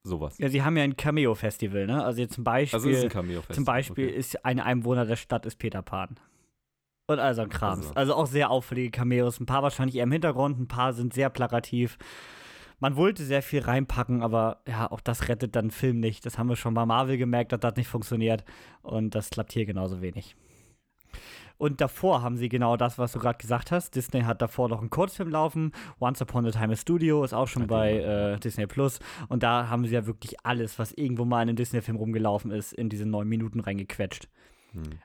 sowas. Ja, sie haben ja ein Cameo Festival, ne? Also zum Beispiel, also ist ein zum Beispiel okay. ist ein Einwohner der Stadt ist Peter Pan. Und all so ein Kram. Also, also auch sehr auffällige Cameos. Ein paar wahrscheinlich eher im Hintergrund, ein paar sind sehr plakativ. Man wollte sehr viel reinpacken, aber ja, auch das rettet dann den Film nicht. Das haben wir schon bei Marvel gemerkt, dass das nicht funktioniert. Und das klappt hier genauso wenig. Und davor haben sie genau das, was du gerade gesagt hast. Disney hat davor noch einen Kurzfilm laufen. Once Upon a Time in Studio ist auch schon bei äh, Disney Plus. Und da haben sie ja wirklich alles, was irgendwo mal in einen Disney-Film rumgelaufen ist, in diese neun Minuten reingequetscht.